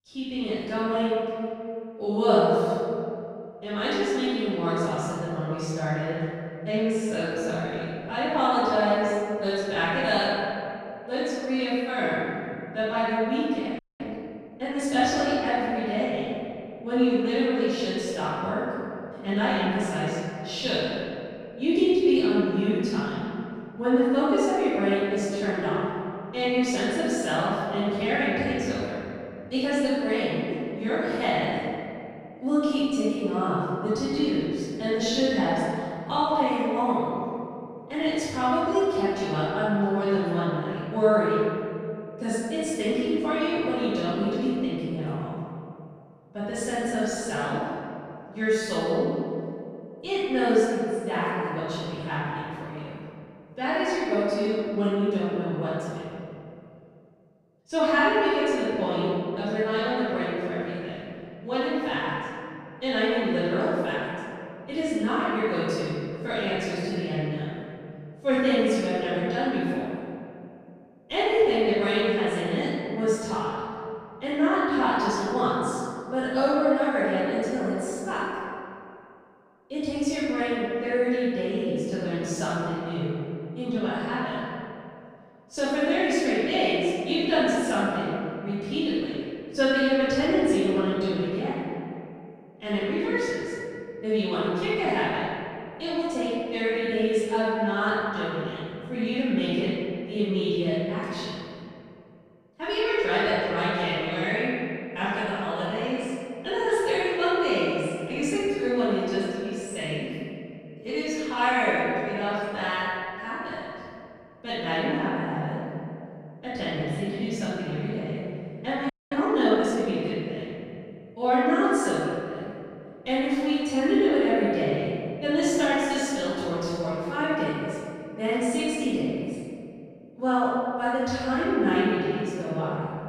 keeping it going. Woof. Am I just making you more exhausted than when we started? I am so sorry. I apologize. Let's back it up. Let's reaffirm that by the weekend, and especially every day, when you literally should stop work, and I emphasize should. You need to be on you time when the focus of your brain is turned off and your sense of self and caring takes over. Because the brain, your head, will keep ticking off the to dos and the should haves all day long. And it's probably kept you up on more than one night worrying. Because it's thinking for you when you don't need to be thinking at all. But the sense of self, your soul, it knows exactly what should be happening for you. That is your go to when you don't know what to do. So, how did we get to the point of relying on the brain for everything when, in fact, and I mean literal fact, it is not your go to for answers to the unknown, for things you have never done before? Anything the brain has in it was taught, and not taught just once, but over and over again until it's stuck. It takes your brain 30 days to learn something new into a habit. So, for 30 straight days, you've done something repeatedly so that you have a tendency to want to do it again. And it reverses. If you want to kick a habit, it will take 30 days of not doing it for you to make it the immediate action. Have you ever tried that dry January after the holidays? and that has thirty one days i guess they threw one in just to be safe it is hard to get off that habit but now you have a habit a tendency to do something every day and we all know this could be a good thing or a not so good thing and if we tend to do it every day then this starts to spill towards forty five days then sixty days well by the time ninety days go by